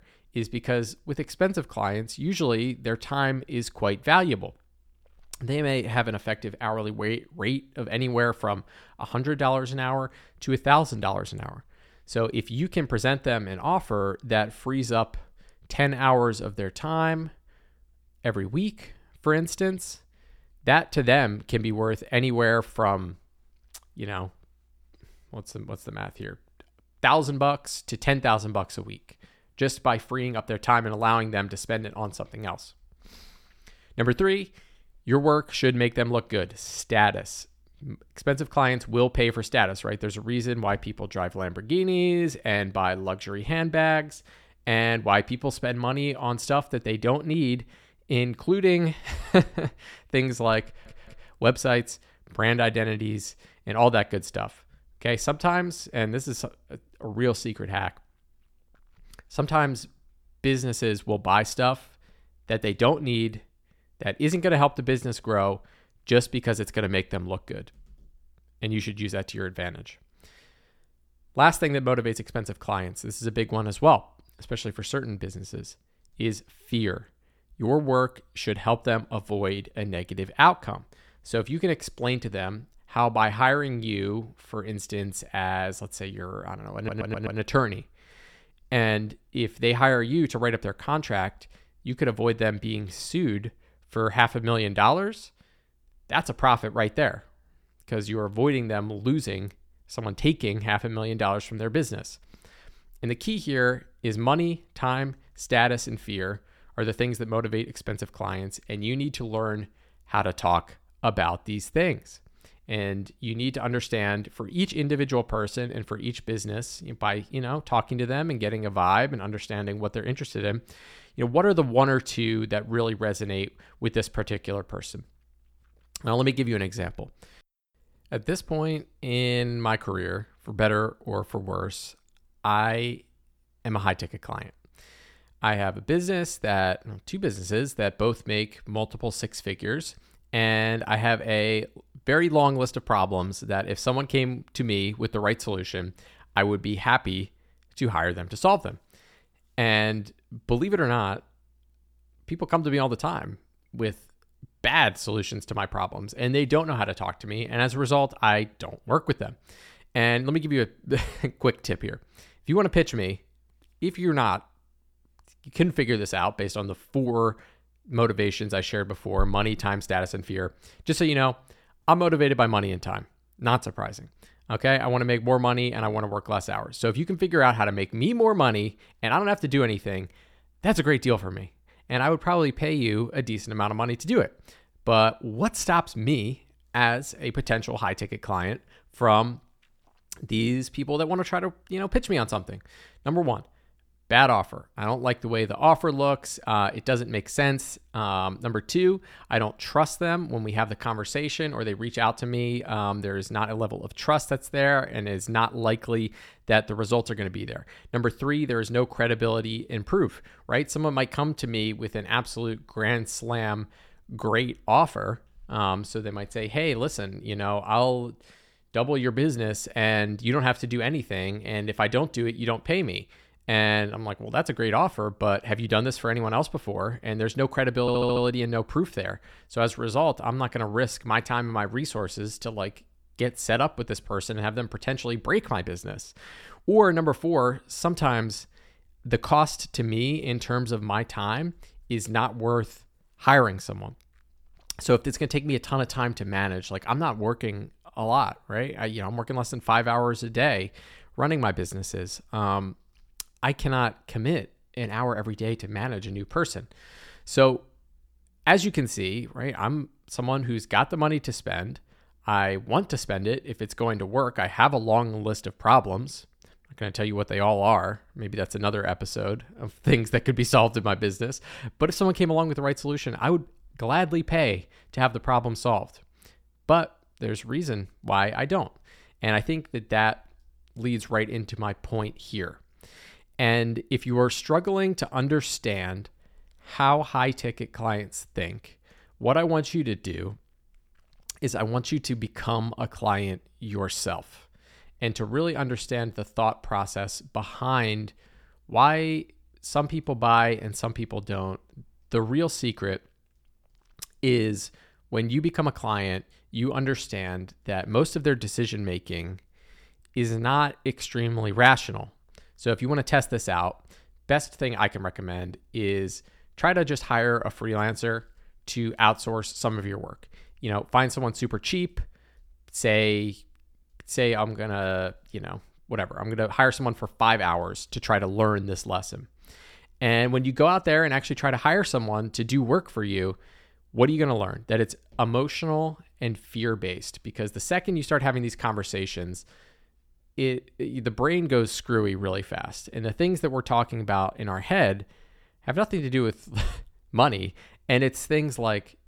is because with expensive clients, usually their time is quite valuable. They may have an effective hourly rate of anywhere from $100 an hour to $1,000 an hour. So if you can present them an offer that frees up, 10 hours of their time every week for instance that to them can be worth anywhere from you know what's the what's the math here 1000 bucks to 10000 bucks a week just by freeing up their time and allowing them to spend it on something else number three your work should make them look good status expensive clients will pay for status right there's a reason why people drive lamborghinis and buy luxury handbags and why people spend money on stuff that they don't need, including things like websites, brand identities, and all that good stuff. Okay, sometimes, and this is a, a real secret hack, sometimes businesses will buy stuff that they don't need that isn't gonna help the business grow just because it's gonna make them look good. And you should use that to your advantage. Last thing that motivates expensive clients this is a big one as well. Especially for certain businesses, is fear. Your work should help them avoid a negative outcome. So, if you can explain to them how, by hiring you, for instance, as let's say you're, I don't know, an attorney, and if they hire you to write up their contract, you could avoid them being sued for half a million dollars, that's a profit right there because you're avoiding them losing someone taking half a million dollars from their business. And the key here is money, time, status and fear are the things that motivate expensive clients and you need to learn how to talk about these things. And you need to understand for each individual person and for each business by you know talking to them and getting a vibe and understanding what they're interested in, you know what are the one or two that really resonate with this particular person. Now let me give you an example. At this point in my career, for better or for worse, I am a high ticket client. I have a business that, two businesses that both make multiple six figures. And I have a very long list of problems that if someone came to me with the right solution, I would be happy to hire them to solve them. And believe it or not, people come to me all the time with bad solutions to my problems and they don't know how to talk to me. And as a result, I don't work with them. And let me give you a quick tip here. You want to pitch me? If you're not, you can figure this out based on the four motivations I shared before money, time, status, and fear. Just so you know, I'm motivated by money and time. Not surprising. Okay. I want to make more money and I want to work less hours. So if you can figure out how to make me more money and I don't have to do anything, that's a great deal for me. And I would probably pay you a decent amount of money to do it. But what stops me as a potential high ticket client from? these people that want to try to you know pitch me on something number one bad offer i don't like the way the offer looks uh, it doesn't make sense um, number two i don't trust them when we have the conversation or they reach out to me um, there's not a level of trust that's there and is not likely that the results are going to be there number three there is no credibility in proof right someone might come to me with an absolute grand slam great offer um, so they might say hey listen you know i'll double your business and you don't have to do anything and if I don't do it you don't pay me and I'm like well that's a great offer but have you done this for anyone else before and there's no credibility and no proof there so as a result I'm not going to risk my time and my resources to like get set up with this person and have them potentially break my business or number 4 sometimes the cost to me in terms of my time is not worth hiring someone so if it's going to take me a ton of time to manage like I'm not working a lot, right? I, you know, I'm working less than five hours a day running my businesses. Um, I cannot commit an hour every day to manage a new person. So, as you can see, right, I'm someone who's got the money to spend. I want to spend it if it's going to work. I have a long list of problems. I'm not going to tell you what they all are. Maybe that's another episode of things that could be solved in my business. But if someone came along with the right solution, I would gladly pay to have the problem solved. But there's reason why i don't and i think that that leads right into my point here and if you are struggling to understand how high ticket clients think what i want you to do is i want you to become a client yourself and to really understand the thought process behind why some people buy and some people don't the real secret is when you become a client, you understand that most of their decision making is not extremely rational. So if you want to test this out, best thing I can recommend is try to just hire a freelancer to outsource some of your work. You know, find someone super cheap. Say say I'm going to, you know, whatever, I'm going to hire someone for 5 hours to try to learn this lesson. And when you go out there and actually try to hire someone to do work for you, what are you gonna learn? That it's emotional and fear-based because the second you start having these conversations, it, it the brain goes screwy really fast. And the things that we're talking about in our head have nothing to do with money. And it's things like,